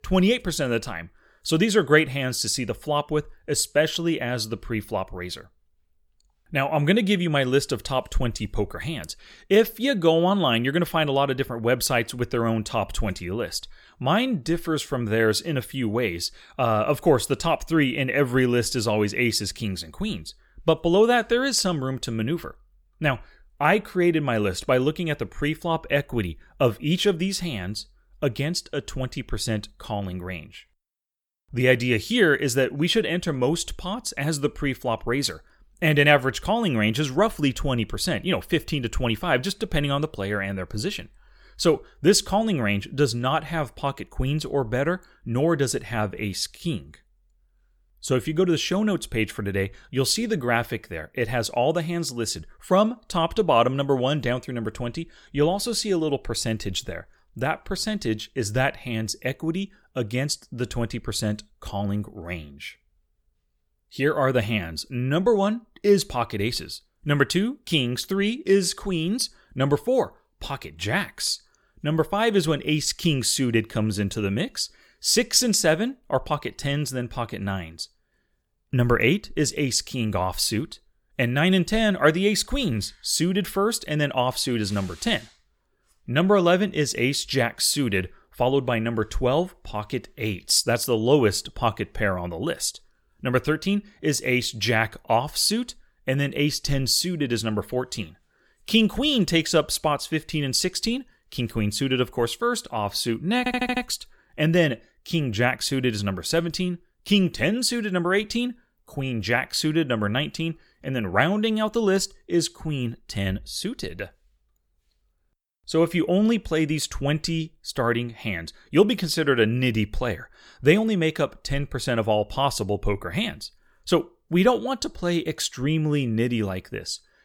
28% of the time, so these are great hands to see the flop with, especially as the pre flop razor now i'm going to give you my list of top 20 poker hands if you go online you're going to find a lot of different websites with their own top 20 list mine differs from theirs in a few ways uh, of course the top three in every list is always aces kings and queens but below that there is some room to maneuver now i created my list by looking at the preflop equity of each of these hands against a 20% calling range the idea here is that we should enter most pots as the pre-flop raiser and an average calling range is roughly 20%, you know, 15 to 25, just depending on the player and their position. So, this calling range does not have pocket queens or better, nor does it have ace king. So, if you go to the show notes page for today, you'll see the graphic there. It has all the hands listed from top to bottom, number one down through number 20. You'll also see a little percentage there. That percentage is that hand's equity against the 20% calling range here are the hands number one is pocket aces number two kings three is queens number four pocket jacks number five is when ace king suited comes into the mix six and seven are pocket tens then pocket nines number eight is ace king off suit and nine and ten are the ace queens suited first and then off is number ten number eleven is ace jack suited followed by number twelve pocket eights that's the lowest pocket pair on the list Number 13 is ace jack off suit and then ace 10 suited is number 14. King queen takes up spots 15 and 16, king queen suited of course first, off suit next, and then king jack suited is number 17, king 10 suited number 18, queen jack suited number 19, and then rounding out the list is queen 10 suited. So, if you only play these 20 starting hands, you'll be considered a nitty player. They only make up 10% of all possible poker hands. So, we don't want to play extremely nitty like this.